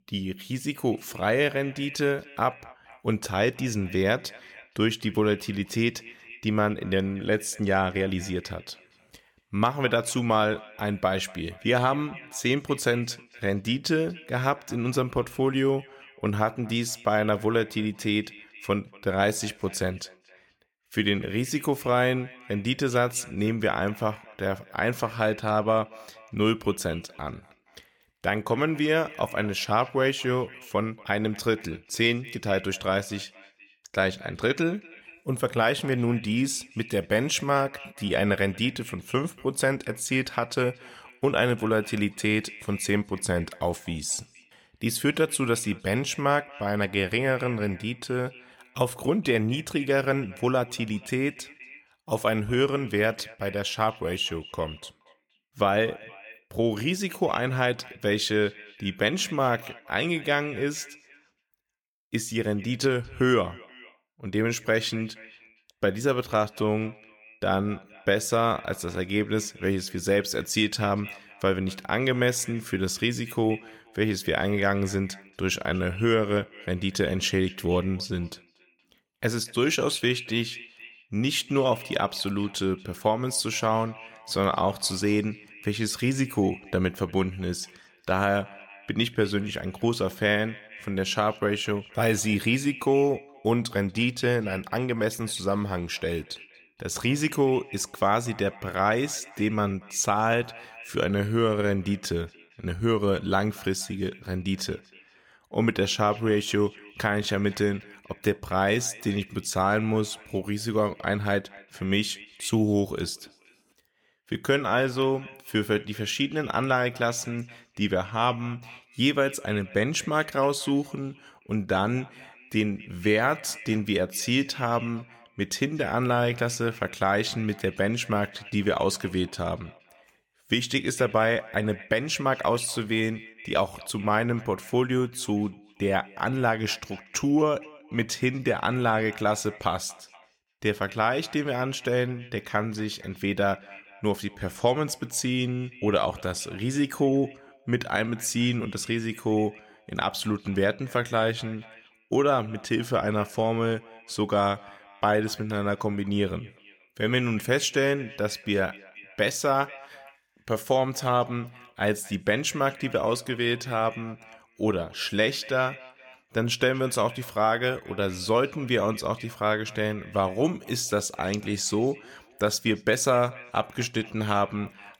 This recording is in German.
die risikofreie Rendite ab und teilt diesen Wert durch die Volatilität, die man in den letzten Jahren realisiert hat. Machen wir dazu mal ein Beispiel. Wir haben 10% Rendite gehabt in unserem Portfolio und hatten dies bei einer Volatilität von 30%. Für den risikofreien Renditesatz nehmen wir einfach der Einfachhalthaber 0% an. Dann kommen wir auf eine Sharp-Ratio von einem Drittel. 10 geteilt durch 30 gleich ein Drittel. Und vergleichen wir nun dies mit der Benchmark, die eine Rendite von 5% erzielt hatte und eine Volatilität von 10% aufwies. Dies führt dazu, dass die Benchmark bei einer geringeren Rendite aufgrund der niedrigeren Volatilität auf einen höheren Wert bei der Sharp-Ratio kommt. Weil pro Risikoeinheit, welche die Benchmark eingegangen ist, ist die Rendite höher und dementsprechend bei dieser Betrachtung dann besser als das Ergebnis, welches wir selbst erzielt haben, weil wir nicht angemessen für das Risiko, welches wir eingegangen sind, durch eine höhere Rendite entschädigt worden sind. Es ist durchaus wichtig, nicht nur auf die absolute Performance zu schauen, sondern auch zu sehen, welches Risiko damit verbunden ist. Daher bin ich persönlich ein großer Fan von der Sharp Ratio, weil sie Risiko und Rendite in einen angemessenen Zusammenhang stellt. Das Risiko ist quasi der Preis, den man zahlt für eine höhere Rendite, eine höhere langfristige Rendite und mit der Sharp Ratio kann ich ermitteln, ob der Preis, den ich bezahlen muss pro Risikoeinheit für mich zu hoch ist. Wir können also für die verschiedenen Anlageklassen, die wir haben, jeweils einen Benchmark raussuchen und dann den Wert, den wir erzielt haben, mit hin der Anlageklasse vergleichen mit der Benchmark, die wir ausgewählt haben. Wichtig ist dabei eine Benchmark auszuwählen, die auch zu meinem Portfolio, zu der Anlagestruktur mit hin der Anlageklasse passt. Der Vergleich, den wir anstellen, der kann sich entweder nur auf die Performance beziehen oder auch das Risiko mit einbeziehen und das Risiko in absoluten Werten vergleichen oder mithilfe einer Formel sogar beides miteinander kombinieren. Wenn wir nun feststellen, dass wir besser performt haben als die Benchmark, die wir ausgewählt haben oder schlechter, dann stellen wir uns auch die Frage oder sollten wir uns auch die Frage stellen, warum ist das eigentlich so, dass wir besser abgeschnitten haben